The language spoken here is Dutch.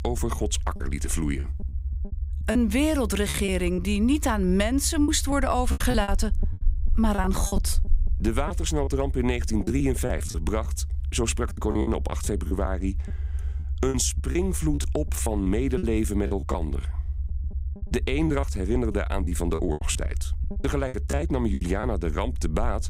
Over Gods akker lieten vloeien. Een wereldregering die niet aan mensen moest worden overgelaten, maar aan God. De watersnoodramp in 1953 bracht, zo sprak de koningin op 8 februari. een springvloed op van medeleven met elkander. De eendracht herinnerde aan die van de oorlogstijd. Tegelijkertijd nam Juliana de ramp te baat